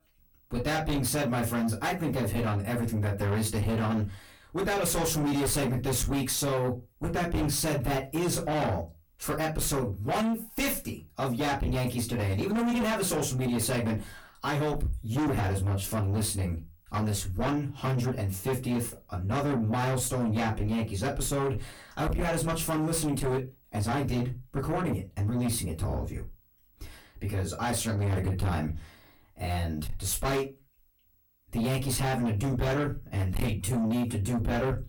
with that being said, my friends, I think I've hit on everything that there is to hit on. Without a social media segment this week, so with that being said, that is all. For episode 150 of Yapping Yankees today. And even though we didn't have a social media segment, I hope you had as much fun listening on this 150th, another milestone Yapping Yankees episode. I hope you had as much fun listening to it as I did recording it and releasing it to all of you. Because I certainly had a good time. And despite the Yankees having to do better, and they do need to do better,